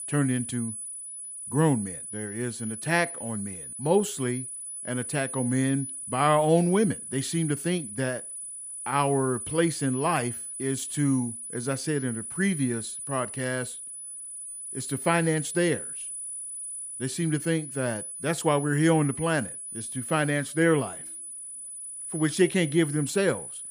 turned into grown men there is an attack on men mostly an attack on men by our own women they seem to think that our place in life is to as i said in the previous podcast is to finance theirs they seem to think that that's why we're here on the planet is to finance their life for which they can't give themselves